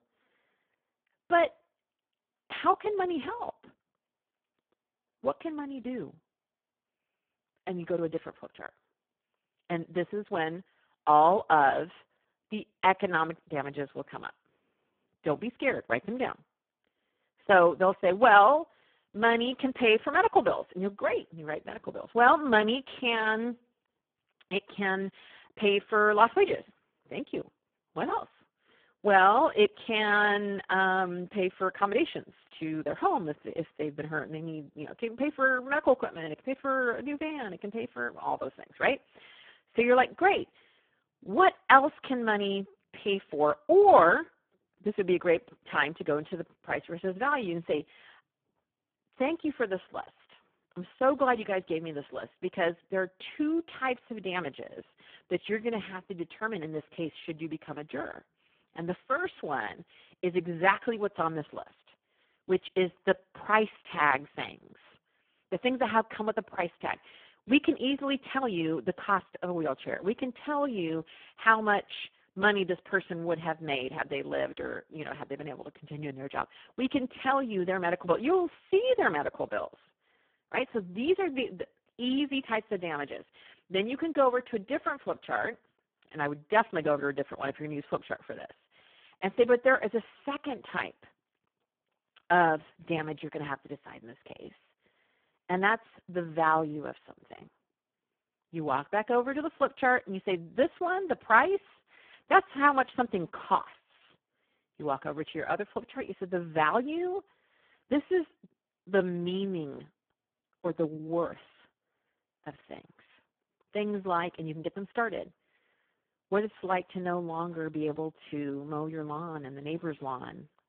But how can money help? What can money do? And you go to a different flip chart. And this is when all of the economic damages will come up. Don't be scared, write them down so they'll say well money can pay for medical bills and you're great and you write medical bills well money can it can pay for lost wages thank you what else well it can um, pay for accommodations to their home if, if they've been hurt and they need you know it can pay for medical equipment it can pay for a new van it can pay for all those things right so you're like great what else can money pay for or this would be a great time to go into the price versus value. You can say thank you for this list. I'm so glad you guys gave me this list because there are two types of damages that you're going to have to determine in this case should you become a juror. And the first one is exactly what's on this list, which is the price tag things. The things that have come with a price tag. We can easily tell you the cost of a wheelchair. We can tell you how much money this person would have made had they lived or you know had they been able to continue in their job we can tell you their medical bill you'll see their medical bills right so these are the, the easy types of damages then you can go over to a different flip chart and i would definitely go over to a different one if you're going to use flip chart for this and say but there is a second type of damage you're going to have to decide in this case and that's the value of something you walk back over to the flip chart and you say, This one, the price, that's how much something costs. You walk over to your other flip chart. You said, The value, this is the meaning or the worth of things. Things like, and you can get them started, what it's like to no longer be able to mow your lawn and the neighbor's lawn.